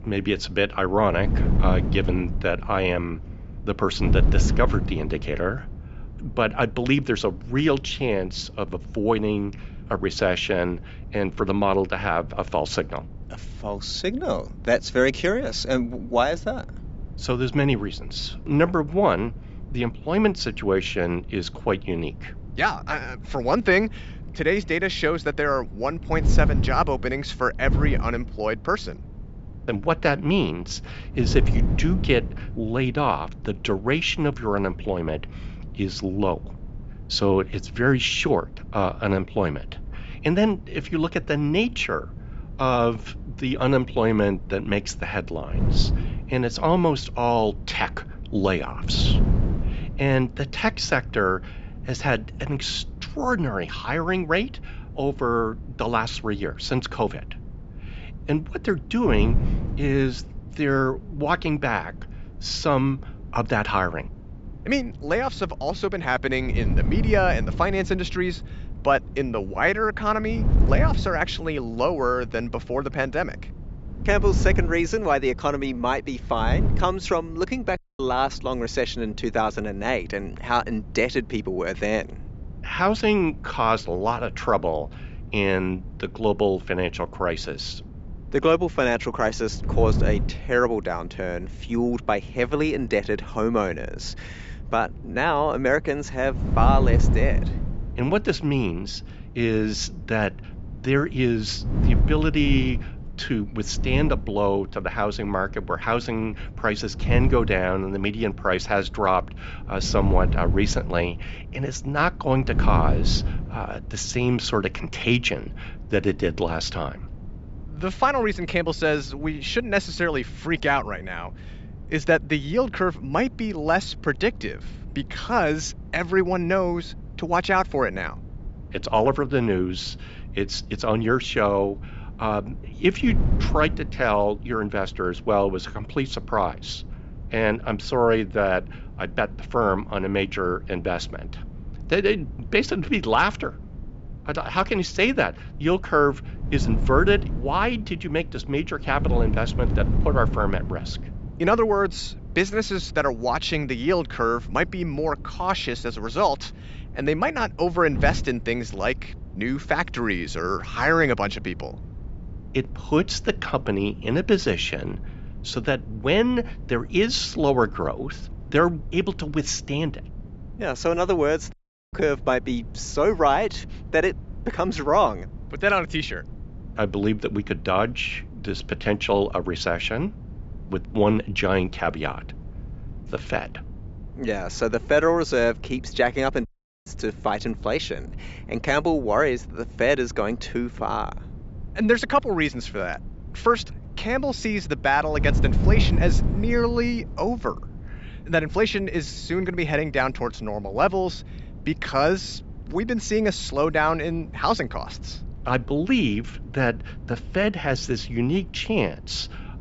maybe it's a bit ironic uh, given that I am the person that discovered the indicator but i believe there's a real chance of avoiding a recession and for the model to have a false signal a false signal that's very curious and why is that so there's many reasons number 1 the employment situation is quite unique yeah uh, for one thing today's data shows that there are 1.7 job openings for every unemployed person and what that means is if you do get laid off, the duration of your unemployment is low. So it's very short uh, unemployment. And then if you look at the nature of the unemployment that makes the headlines, and it's almost all tech layoffs. And the tech sector has had an extraordinary hiring rate over the last three years since COVID. And what they're doing is they're walking back some of that hiring. I mean, layoffs have also been happening in the media and the finance industries, but in the wider economy, layoffs are actually lower than before the pandemic. Campbell's second reason why the economy might be fine comes from looking back the last long recession in 2008 and how indebted people were then. Housing caused a lot of trouble in the global financial crisis. The global financial crisis caused a terrible downturn fueled by heavily indebted homeowners. But now Americans have far less debt. And what this means is that there is the ability to withstand a blow to the housing market where housing prices can go down and the median price has dropped uh, somewhat uh, recently. And it's not going to cause uh, the same sort of contagion that it did last time. The final reason Campbell says we shouldn't necessarily freak out right now is that the yield curve might be less predictive because everyone knows to watch out for it now. It's all over the news. It's, it's on your show. Um, if you tried to tell your investors, well, it was a complete surprise, and I'm sorry that I bet the firm on a major investment, they'd they basically be laughter. How can you say that? Yield curve is inverted. Why did you make this major capital investment that put our firm at risk? In other words, businesses that are watching the yield curve might be more cautious as a result, and they might not overinvest in things like new factories or hiring a bunch of people. It puts the company in a position so that when there is slower growth, they're able to withstand it. Yeah, so in other words, the curve might be so right that it becomes wrong. Put that on a t-shirt. I believe that we could dodge this potential of recession with one giant caveat. The Fed. Yeah, so the Federal Reserve keeps jacking up interest rates to fight inflation. And Campbell worries that the Fed is going too far. And there's a couple reasons for that. First, Campbell sees the battle against inflation as nearly over. That inflation is soon going to be heading down towards normal levels because we've been seeing a slowdown in housing costs. I believe that the Fed has this unique chance